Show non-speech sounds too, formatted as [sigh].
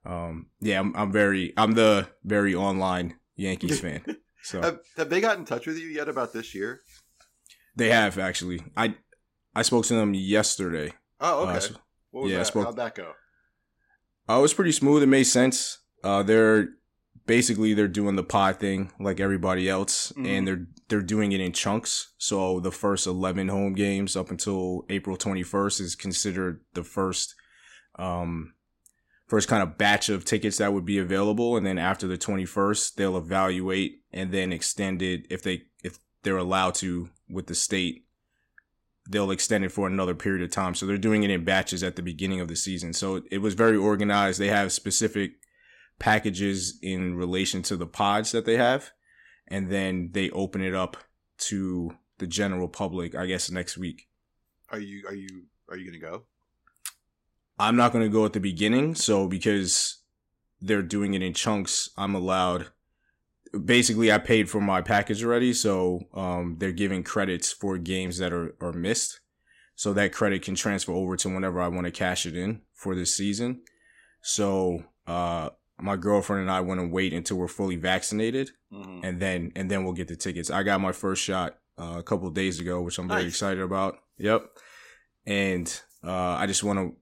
um, yeah, I'm, I'm very, I'm the very online Yankees fan. So, [laughs] have, have they got in touch with you yet about this year? They have actually. I, I spoke to them yesterday. Oh, okay. Uh, so, what was yeah. That? I spoke How'd that go? Uh, it was pretty smooth. It made sense. Uh, they're, Basically they're doing the pie thing like everybody else Mm -hmm. and they're they're doing it in chunks. So the first eleven home games up until April twenty first is considered the first um first kind of batch of tickets that would be available and then after the twenty first they'll evaluate and then extend it if they if they're allowed to with the state, they'll extend it for another period of time. So they're doing it in batches at the beginning of the season. So it was very organized. They have specific Packages in relation to the pods that they have. And then they open it up to the general public, I guess next week. Are you, are you, are you going to go? I'm not going to go at the beginning. So because they're doing it in chunks, I'm allowed. Basically, I paid for my package already. So, um, they're giving credits for games that are, are missed. So that credit can transfer over to whenever I want to cash it in for this season. So, uh, my girlfriend and I want to wait until we're fully vaccinated mm-hmm. and then, and then we'll get the tickets. I got my first shot uh, a couple of days ago, which I'm nice. very excited about. Yep. And, uh, I just want